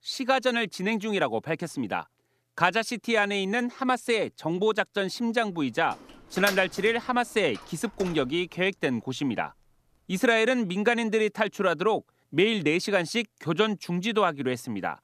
시가전을 진행 중이라고 밝혔습니다. 가자시티 안에 있는 하마스의 정보작전 심장부이자 지난달 7일 하마스의 기습 공격이 계획된 곳입니다. 이스라엘은 민간인들이 탈출하도록 매일 4시간씩 교전 중지도 하기로 했습니다.